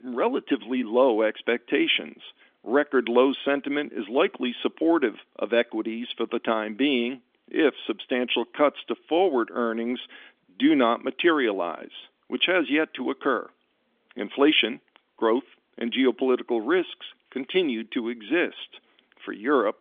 relatively low expectations. Record low sentiment is likely supportive of equities for the time being. If substantial cuts to forward earnings do not materialize, which has yet to occur, inflation, growth, and geopolitical risks continue to exist. For Europe,